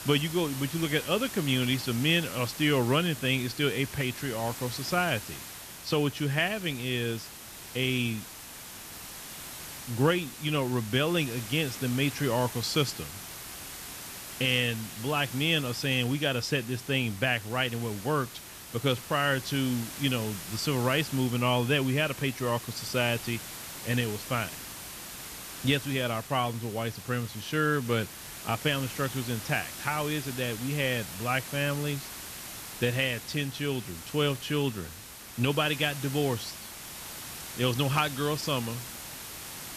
But you go but you look at other communities, the so men are still running things, it's still a patriarchal society. So what you're having is a great, you know, rebelling against the matriarchal system. And black men are saying we got to set this thing back right in what worked because prior to you know the civil rights movement and all of that, we had a patriarchal society, and it was fine. Yes, we had our problems with white supremacy, sure, but our family structure was intact. How is it that we had black families that had ten children, twelve children? Nobody got divorced. There was no hot girl summer.